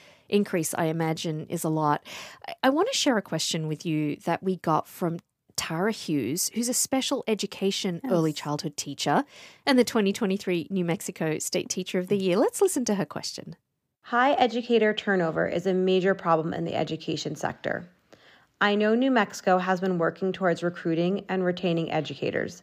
increase, I imagine, is a lot. I, I want to share a question with you that we got from Tara Hughes, who's a special education nice. early childhood teacher and the 2023 New Mexico State Teacher of the Year. Let's listen to her question. High educator turnover is a major problem in the education sector. I know New Mexico has been working towards recruiting and retaining educators.